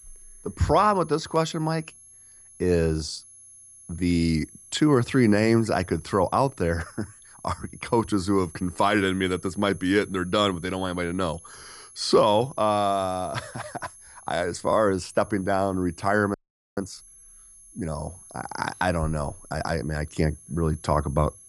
The problem with this question, Mike, is the two or three names I could throw out there are coaches who have confided in me that this might be it and they're done, but they don't want anybody to know. So, uh, as far as stepping down, retirements, you know, I, I don't know. I, I mean, I can't really talk about